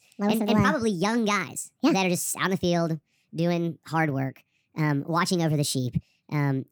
Lowest and, of the and low. probably young guys yeah. that are just out in the field doing hard work, um, watching over the sheep. Um,